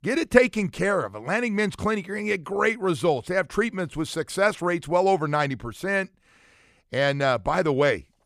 Get it taken care of. Atlantic Men's Clinic, you're going to get great results. They have treatments with success rates well over 90%. And uh, by the way,